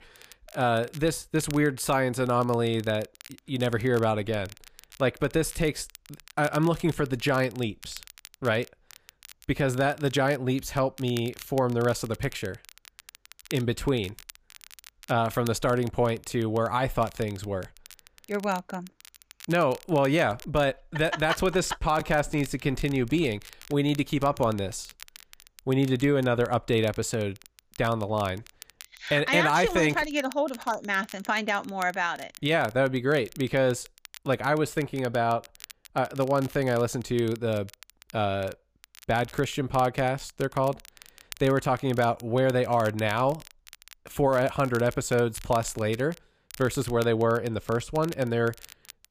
uh, this this weird science anomaly that y- you never hear about again like but this takes I- i'm looking for the giant leaps right because that the giant leaps help me form the rest of the picture in between uh, from the starting point to where i thought things were you're welcome no well yeah but that that's what this podcast needs to continue being we need to keep up on this we need to do another update episode down the line. And I, actually and I want to think. Try to get a hold of Heart Math and find out more about it. Yeah, that would be great. Because, like, I was thinking about uh, the one thing I listened to the uh, Bad Christian podcast, they're called. They were talking about where they are now, 400 episodes plus later, versus where they were in the first one. And they're,